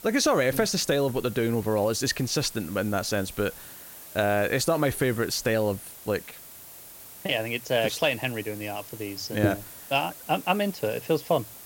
Like, it's all right. If it's the style of what they're doing overall, it's, it's consistent in that sense, but uh, it's not my favourite style of, like... Yeah, I think it's uh, just, Clay and Henry doing the art for these. And, yeah. uh, but I'm, I'm into it. It feels fun.